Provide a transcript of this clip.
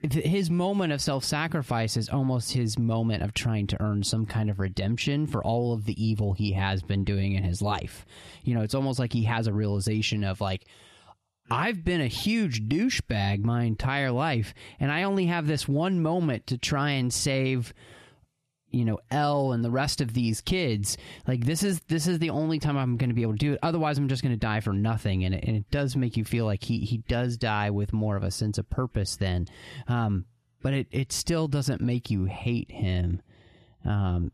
his moment of self sacrifice is almost his moment of trying to earn some kind of redemption for all of the evil he has been doing in his life you know it's almost like he has a realization of like i've been a huge douchebag my entire life and i only have this one moment to try and save you know, L and the rest of these kids, like this is this is the only time I'm gonna be able to do it. Otherwise I'm just gonna die for nothing. And it and it does make you feel like he he does die with more of a sense of purpose then. Um, but it, it still doesn't make you hate him um,